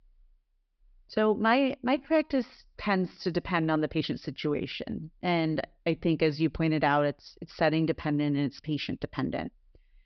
So my, my practice tends to depend on the patient situation. And I think as you pointed out, it's it's setting dependent and it's patient dependent